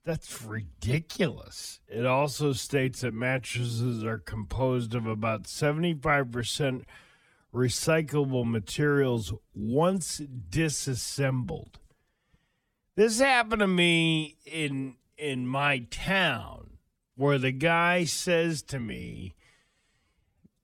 ridiculous. It also states that mattresses are composed of about seventy-five percent recyclable materials. Once disassembled, this happened to me in in my town, where the guy says to me,